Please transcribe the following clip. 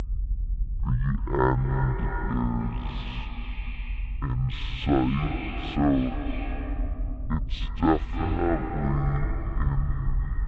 the end is mm. in sight so it's definitely in